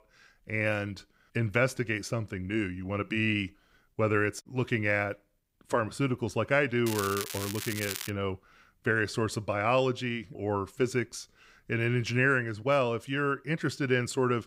and investigate something new. You want to be whether it's looking at pharmaceuticals like I do or or looking at, you know, various sorts of biology or physics. And in engineering as well, if you're interested in sort of